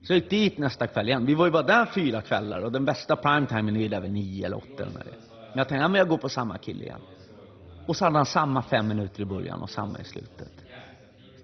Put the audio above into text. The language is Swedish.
Så jag gick dit nästa kväll igen. Vi var ju bara där fyra kvällar och den bästa primetime är ju där vid nio eller åtta eller något. Men jag tänkte, ja, men jag går på samma kille igen. Och så hade han samma fem minuter i början och samma i slutet. Så